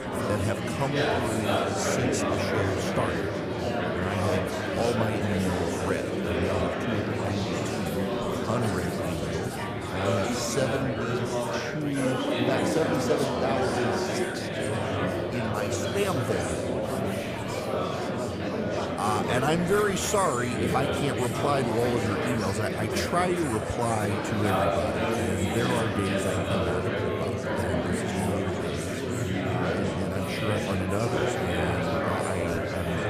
that have come through since the show started when i had all my emails read i now have 292 unread emails and i have 72 that seventy-seven thousand sixty in my spam folder, uh, and I'm very sorry if I can't reply to all of your emails. I, I try to reply to everybody, and there are days I cannot keep up, and this is one of those days. Uh, and and I'm sure I've run into others, and I I'm